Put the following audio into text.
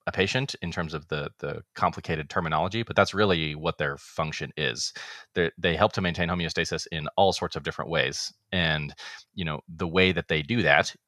a patient in terms of the the complicated terminology, but that's really what their function is. They're, they help to maintain homeostasis in all sorts of different ways, and you know the way that they do that